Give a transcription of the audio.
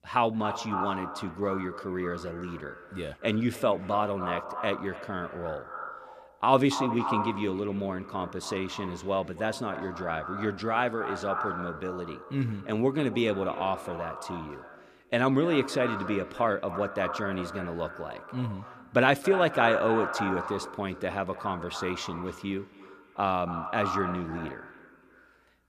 How much you wanted to grow your career as a leader. Yeah. And you felt bottlenecked at your current role. Obviously, we can give you a little more in compensation as well, but that's not your driver. Your driver is upward mobility. Mm-hmm. And we're going to be able to offer that to you. And I'm really excited to be a part of what that journey is going to look like. Mm-hmm. But I feel like I owe it to you at this point to have a conversation with you um, as your new leader.